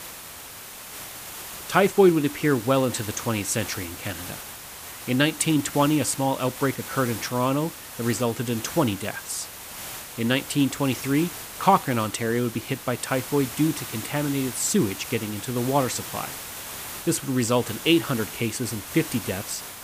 Typhoid would appear well into the 20th century in Canada. In 1920, a small outbreak occurred in Toronto that resulted in 20 deaths. In 1923, Cochrane, Ontario, would be hit by typhoid due to contaminated sewage getting into the water supply. This would result in 800 cases and 50 deaths